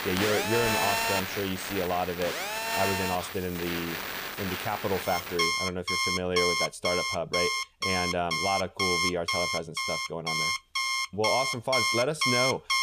yeah, you're you're in Austin. I'm sure you see a lot of it. I was in Austin in the in the Capital Factory. I don't know if you're familiar with that startup hub, right? And um, a lot of cool VR telepresence stuff going on there. Well, awesome Fonz, let us know